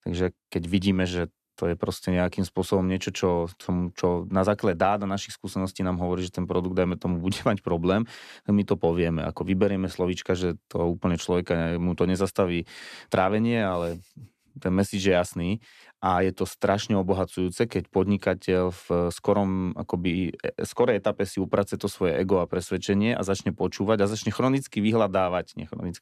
Takže keď vidíme, že to je proste nejakým spôsobom niečo, čo, čo, čo na základe dát a našich skúseností nám hovorí, že ten produkt, dajme tomu, bude mať problém, tak my to povieme. Ako vyberieme slovička, že to úplne človeka, mu to nezastaví trávenie, ale ten message je jasný a je to strašne obohacujúce, keď podnikateľ v skorom, akoby, skorej etape si uprace to svoje ego a presvedčenie a začne počúvať a začne chronicky vyhľadávať,